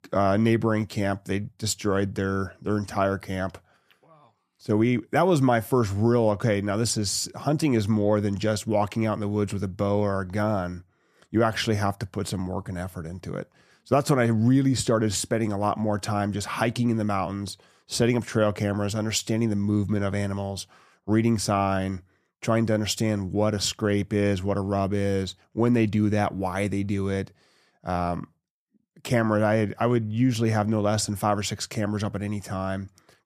a neighboring camp. They destroyed their, their entire camp. Wow. So we, that was my first real, okay, now this is hunting is more than just walking out in the woods with a bow or a gun. You actually have to put some work and effort into it. So that's when I really started spending a lot more time just hiking in the mountains, setting up trail cameras, understanding the movement of animals, reading sign, trying to understand what a scrape is, what a rub is, when they do that, why they do it. Um, cameras. I had, I would usually have no less than five or six cameras up at any time,